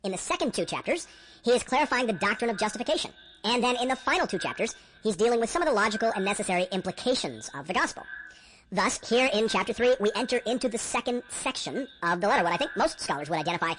In the second two chapters, he is clarifying the doctrine of justification. And then in the final two chapters, he's dealing with some of the logical and necessary implications of the gospel. Thus, here in chapter 3, we enter into the second section of the letter, what I think most scholars would identify